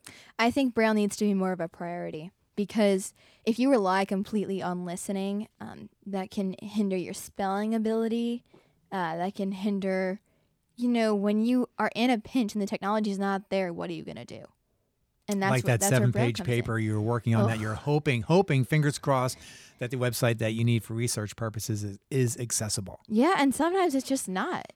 I think braille needs to be more of a priority because if you rely completely on listening um, that can hinder your spelling ability uh, that can hinder you know when you are in a pinch and the technology is not there what are you going to do and that's like what, that that's that's seven page paper in. you're working on well, that you're hoping hoping fingers crossed that the website that you need for research purposes is, is accessible yeah and sometimes it's just not